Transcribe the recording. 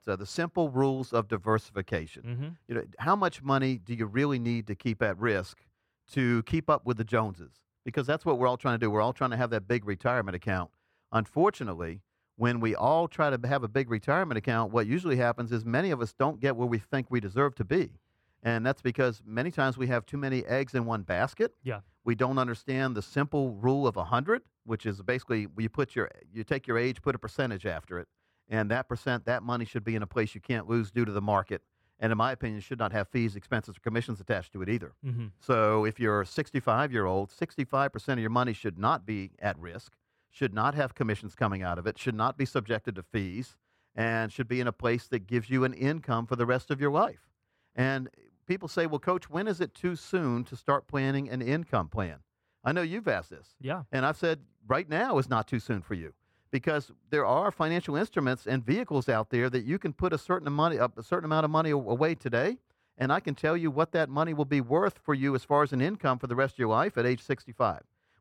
uh, the simple rules of diversification mm-hmm. you know how much money do you really need to keep at risk to keep up with the joneses because that's what we're all trying to do we're all trying to have that big retirement account unfortunately when we all try to have a big retirement account, what usually happens is many of us don't get where we think we deserve to be, and that's because many times we have too many eggs in one basket. Yeah, we don't understand the simple rule of a hundred, which is basically you put your you take your age, put a percentage after it, and that percent that money should be in a place you can't lose due to the market, and in my opinion, it should not have fees, expenses, or commissions attached to it either. Mm-hmm. So, if you're a sixty-five year old, sixty-five percent of your money should not be at risk. Should not have commissions coming out of it, should not be subjected to fees, and should be in a place that gives you an income for the rest of your life. And people say, Well, coach, when is it too soon to start planning an income plan? I know you've asked this. Yeah. And I've said, Right now is not too soon for you because there are financial instruments and vehicles out there that you can put a certain amount of money away today, and I can tell you what that money will be worth for you as far as an income for the rest of your life at age 65.